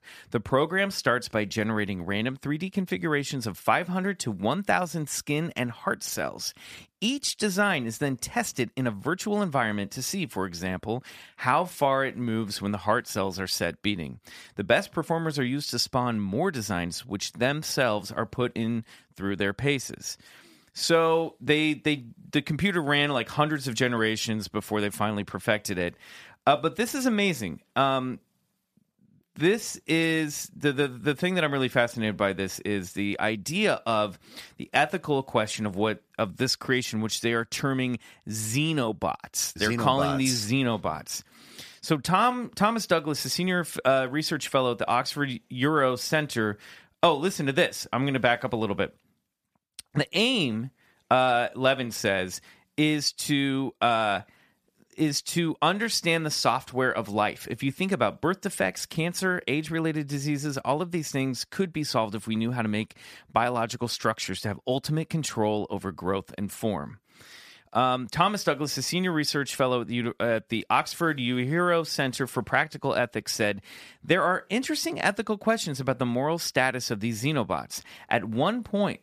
The program starts by generating random 3D configurations of 500 to 1,000 skin and heart cells. Each design is then tested in a virtual environment to see, for example, how far it moves when the heart cells are set beating. The best performers are used to spawn more designs, which themselves are put in through their paces. So they, they the computer ran like hundreds of generations before they finally perfected it, uh, but this is amazing. Um, this is the, the the thing that I'm really fascinated by. This is the idea of the ethical question of what of this creation, which they are terming xenobots. They're xenobots. calling these xenobots. So Tom Thomas Douglas, a senior uh, research fellow at the Oxford Euro Center. Oh, listen to this. I'm going to back up a little bit. The aim, uh, Levin says, is to, uh, is to understand the software of life. If you think about birth defects, cancer, age-related diseases, all of these things could be solved if we knew how to make biological structures, to have ultimate control over growth and form. Um, Thomas Douglas, a senior research fellow at the, at the Oxford Uhero Center for Practical Ethics, said, There are interesting ethical questions about the moral status of these xenobots. At one point,